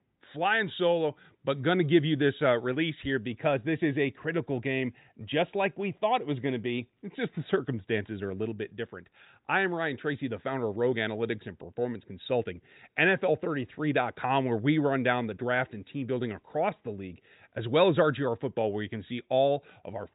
Flying solo, but going to give you this uh, release here because this is a critical game, just like we thought it was going to be. It's just the circumstances are a little bit different. I am Ryan Tracy, the founder of Rogue Analytics and Performance Consulting, NFL33.com, where we run down the draft and team building across the league, as well as RGR Football, where you can see all of our